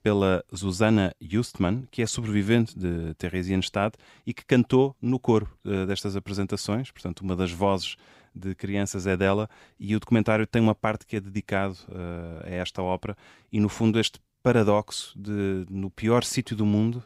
pela Susana Justman, que é sobrevivente de Theresianstadt e que cantou no coro uh, destas apresentações, portanto, uma das vozes de crianças é dela e o documentário tem uma parte que é dedicado uh, a esta ópera e no fundo este paradoxo de, no pior sítio do mundo,